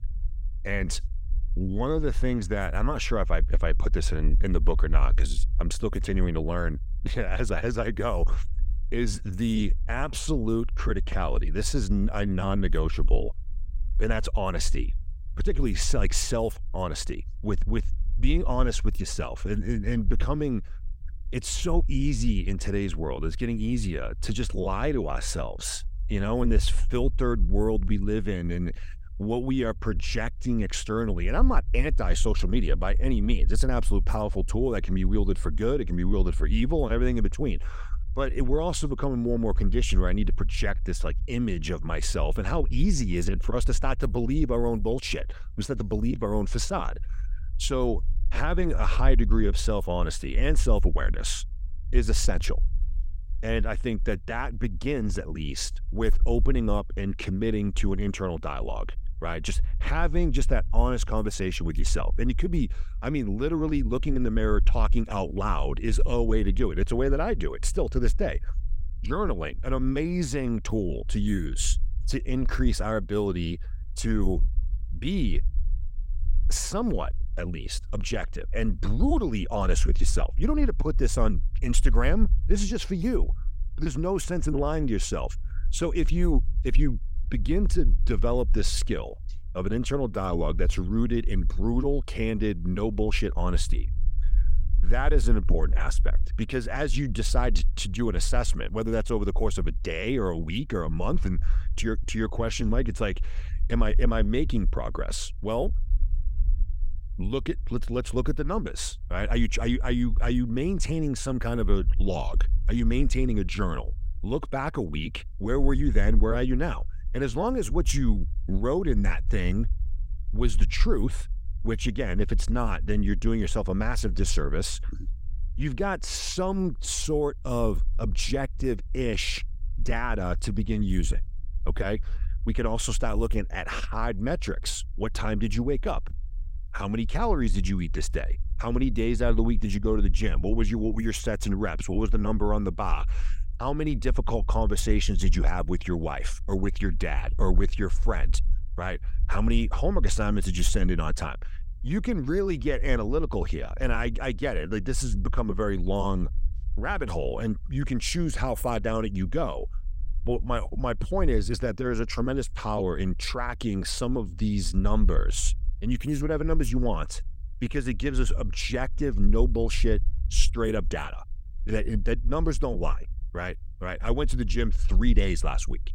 And, one of the things that i'm not sure if i if i put this in in the book or not cuz i'm still continuing to learn as as i go is the absolute criticality this is a non-negotiable and that's honesty particularly like self-honesty with with being honest with yourself and and, and becoming it's so easy in today's world it's getting easier to just lie to ourselves you know in this filtered world we live in and what we are projecting externally. And I'm not anti social media by any means. It's an absolute powerful tool that can be wielded for good. It can be wielded for evil and everything in between. But it, we're also becoming more and more conditioned where I need to project this like image of myself. And how easy is it for us to start to believe our own bullshit? We start to believe our own facade. So having a high degree of self honesty and self awareness is essential. And I think that that begins at least with opening up and committing to an internal dialogue right? Just having just that honest conversation with yourself. And it could be, I mean, literally looking in the mirror, talking out loud is a way to do it. It's a way that I do it still to this day. Journaling, an amazing tool to use to increase our ability to be somewhat at least objective and brutally honest with yourself. You don't need to put this on Instagram. This is just for you. There's no sense in lying to yourself. So if you, if you begin to develop this skill of an internal dialogue that's rooted in brutal candid no bullshit honesty. That is an important aspect because as you decide to do an assessment, whether that's over the course of a day or a week or a month and to your, to your question, Mike, it's like, am I am I making progress? Well look at let's, let's look at the numbers right are you, are you, are you are you maintaining some kind of a log? are you maintaining a journal? Look back a week. Where were you then? Where are you now? And as long as what you wrote in that thing was the truth, which again, if it's not, then you're doing yourself a massive disservice. You've got some sort of objective-ish data to begin using. Okay. We could also start looking at high metrics. What time did you wake up? How many calories did you eat this day? How many days out of the week did you go to the gym? What was your what were your sets and reps? What was the number on the bar? How many difficult conversations did you have with your wife, or with your dad, or with your friend? Right? How many homework assignments did you send in on time? You can really get analytical here, and I, I get it. Like this has become a very long rabbit hole, and you can choose how far down it you go. But my my point is, is that there is a tremendous power in tracking some of these numbers, and you can use whatever numbers you want because it gives us objective, no bullshit, straight up data that, that numbers don't lie. Right, right. I went to the gym three days last week.